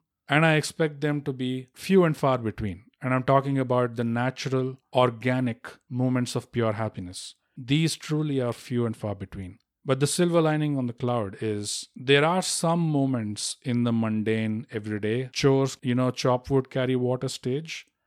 And I expect them to be few and far between. And I'm talking about the natural, organic moments of pure happiness. These truly are few and far between. But the silver lining on the cloud is there are some moments in the mundane, everyday chores, you know, chop wood, carry water stage.